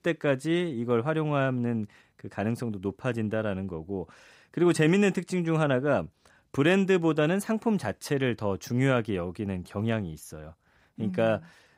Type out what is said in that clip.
20대까지 이걸 활용하는그 가능성도 높아진다라는 거고. 그리고 재밌는 특징 중 하나가 브랜드보다는 상품 자체를 더 중요하게 여기는 경향이 있어요. 그러니까